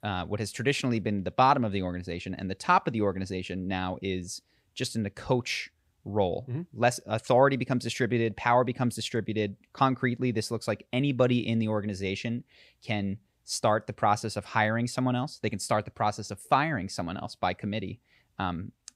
what has traditionally been the bottom of the organization and the top of the organization now is just in the coach role mm-hmm. less authority becomes distributed power becomes distributed concretely this looks like anybody in the organization can start the process of hiring someone else they can start the process of firing someone else by committee um,